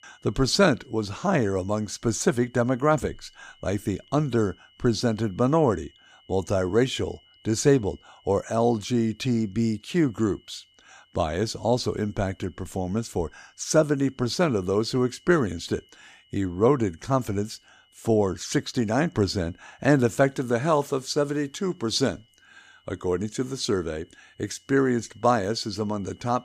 the percent was higher among specific demographics, like the underrepresented minority, multiracial, Disabled or LGBTQ groups. Bias also impacted performance for 70% of those who experienced it, eroded confidence for 69%, and affected the health of 72%. According to the survey, experienced bias is among the top